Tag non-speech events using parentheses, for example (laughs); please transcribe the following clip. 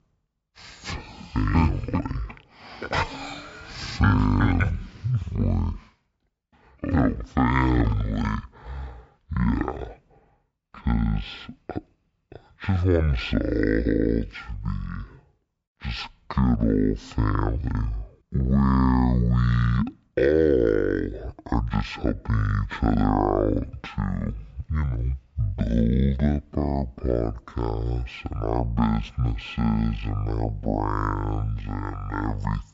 family. (laughs) family. Oh, no, family. Yeah, because yeah, I just want us all to be just good old family where we all are just helping each other out to you know build up our podcasts and our businesses and our brands and